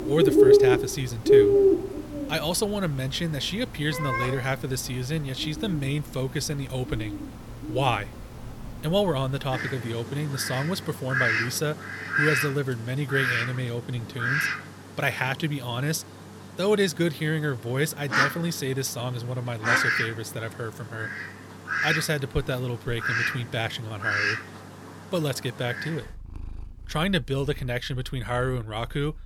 or the first half of season two. I also want to mention that she appears in the later half of the season, yet she's the main focus in the opening. Why? And while we're on the topic of the opening, the song was performed by Lisa, who has delivered many great anime opening tunes. But I have to be honest. Though it is good hearing her voice, I definitely say this song is one of my lesser favorites that I've heard from her. I just had to put that little break in between bashing on Haru. But let's get back to it. Trying to build a connection between Haru and Raku